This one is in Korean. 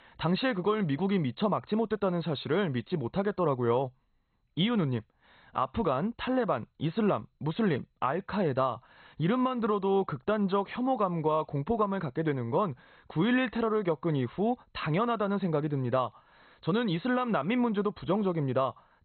당시에 그걸 미국이 미처 막지 못했다는 사실을 믿지 못하겠더라고요. 이윤우 님. 아프간, 탈레반, 이슬람, 무슬림, 알카에다. 이름만 들어도 극단적 혐오감과 공포감을 갖게 되는 건9.11 테러를 겪은 이후 당연하다는 생각이 듭니다. 저는 이슬람 난민 문제도 부정적입니다.